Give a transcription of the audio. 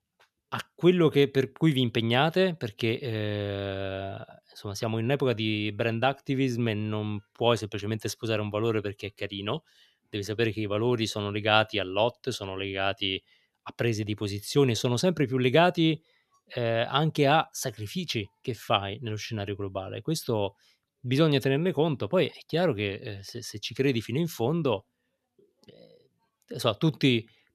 a quello che, per cui vi impegnate, perché eh, insomma siamo in un'epoca di brand activism e non puoi semplicemente sposare un valore perché è carino, devi sapere che i valori sono legati a lotte, sono legati a prese di posizioni, sono sempre più legati eh, anche a sacrifici che fai nello scenario globale, questo bisogna tenerne conto, poi è chiaro che eh, se, se ci credi fino in fondo, eh, insomma tutti...